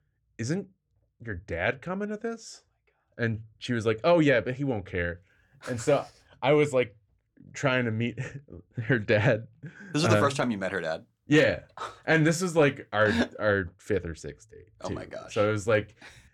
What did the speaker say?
isn't your dad coming to this? Oh and she was like, oh, yeah, but he won't care. And so I was like, trying to meet her dad. This is um, the first time you met her dad. Yeah. And this is like our our fifth or sixth date. Oh my gosh. So it was